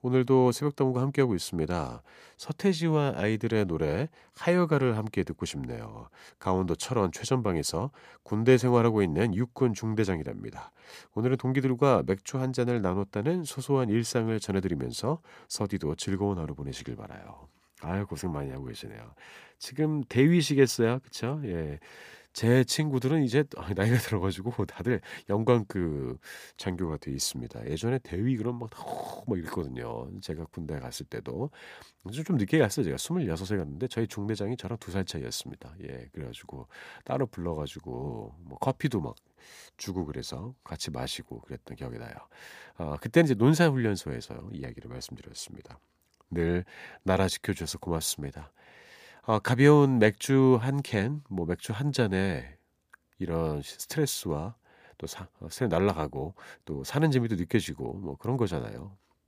오늘도 새벽 동과 함께하고 있습니다. 서태지와 아이들의 노래, 하여가를 함께 듣고 싶네요. 강원도 철원 최전방에서 군대 생활하고 있는 육군 중대장이랍니다. 오늘은 동기들과 맥주 한 잔을 나눴다는 소소한 일상을 전해드리면서 서디도 즐거운 하루 보내시길 바라요. 아유, 고생 많이 하고 계시네요. 지금 대위시겠어요? 그쵸? 예. 제 친구들은 이제 아, 나이가 들어가지고 다들 영광 그 장교가 돼 있습니다. 예전에 대위 그럼 막 읽거든요. 어, 뭐 제가 군대 갔을 때도. 좀 늦게 갔어요. 제가 26살 갔는데 저희 중대장이 저랑 두살 차이였습니다. 예. 그래가지고 따로 불러가지고 뭐 커피도 막 주고 그래서 같이 마시고 그랬던 기억이 나요. 어, 아, 그때 이제 논산훈련소에서 이야기를 말씀드렸습니다. 늘 날아지켜주셔서 고맙습니다. 어, 가벼운 맥주 한 캔, 뭐 맥주 한 잔에 이런 스트레스와 또살 어, 스트레스 날아가고 또 사는 재미도 느껴지고 뭐 그런 거잖아요.